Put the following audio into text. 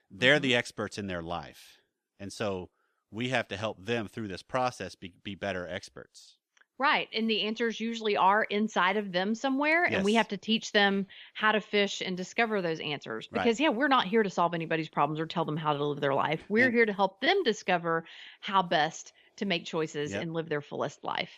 they're the experts in their life and so we have to help them through this process be, be better experts right and the answers usually are inside of them somewhere yes. and we have to teach them how to fish and discover those answers because right. yeah we're not here to solve anybody's problems or tell them how to live their life we're yep. here to help them discover how best to make choices yep. and live their fullest life.